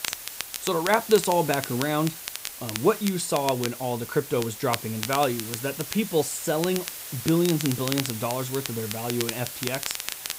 So to wrap this all back around. Um, what you saw when all the crypto was dropping in value was that the people selling billions and billions of dollars worth of their value in FTX